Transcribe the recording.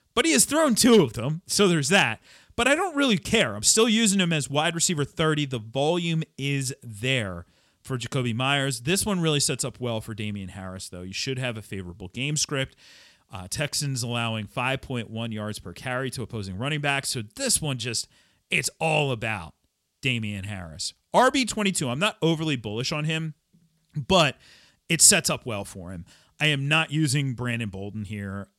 but he has thrown two of them. So there's that. But I don't really care. I'm still using him as wide receiver 30. The volume is there. For Jacoby Myers, this one really sets up well for Damian Harris, though you should have a favorable game script. Uh, Texans allowing 5.1 yards per carry to opposing running backs, so this one just—it's all about Damian Harris, RB 22. I'm not overly bullish on him, but it sets up well for him. I am not using Brandon Bolden here.